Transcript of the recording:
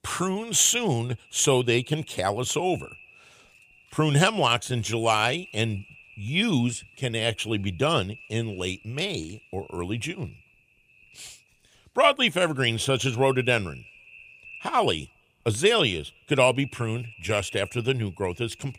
prune soon so they can callus over. prune hemlocks in july and yews can actually be done in late may or early june. broadleaf evergreens such as rhododendron, Holly, azaleas could all be pruned just after the new growth is